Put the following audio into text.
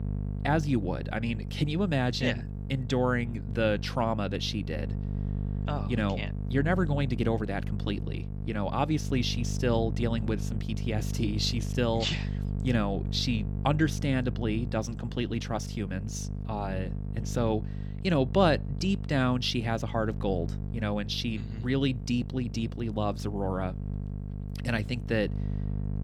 as you would. I mean, can you imagine yeah. enduring the trauma that she did? Oh, you know, you're never going to get over that completely. You know, obviously she's still dealing with some PTSD. She's still, you know, she understandably doesn't completely trust humans. Uh, and so. You know, but deep down she has a heart of gold, you know, and she mm-hmm. really, deeply, deeply loves Aurora. And I think that